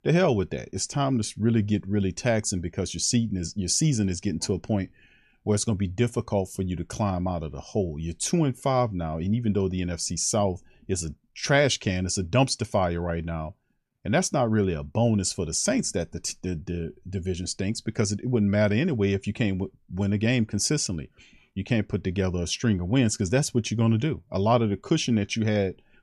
the hell with that. It's time to really get really taxing because your seating is your season is getting to a point where it's gonna be difficult for you to climb out of the hole. You're two and five now, and even though the NFC South is a trash can, it's a dumpster fire right now, and that's not really a bonus for the Saints that the t- the-, the division stinks because it, it wouldn't matter anyway if you can't w- win a game consistently. You can't put together a string of wins because that's what you're gonna do. A lot of the cushion that you had